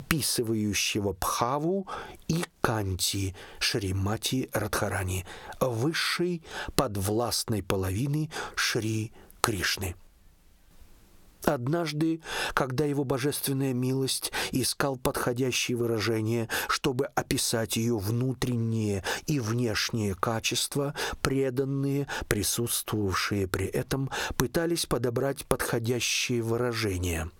Пхаву и Канти Шримати Радхарани, высшей подвластной половины Шри Кришны. Однажды, когда его божественная милость искал подходящие выражения, чтобы описать ее внутренние и внешние качества, преданные, присутствовавшие при этом, пытались подобрать подходящие выражения.